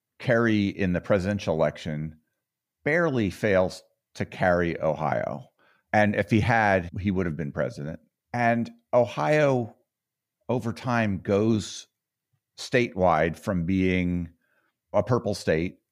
kerry in the presidential election barely fails to carry ohio. and if he had, he would have been president. and ohio over time goes statewide from being a purple state,